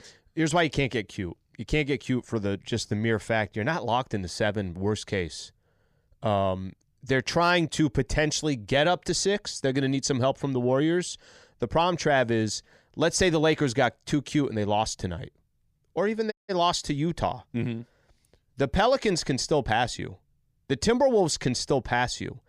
Here's why you can't get cute. You can't get cute for the just the mere fact. You're not locked in the seven, worst case. Um, they're trying to potentially get up to six. They're going to need some help from the Warriors. The problem, Trav, is let's say the Lakers got too cute and they lost tonight, or even they lost to Utah. Mm-hmm. The Pelicans can still pass you, the Timberwolves can still pass you.